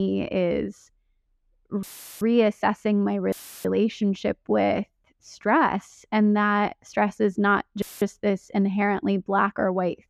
is reassessing my relationship with stress and that stress is not just this inherently black or white